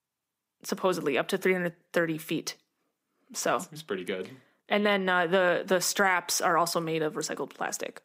supposedly up to 330 feet. So it's pretty good. And then uh, the the straps are also made of recycled plastic.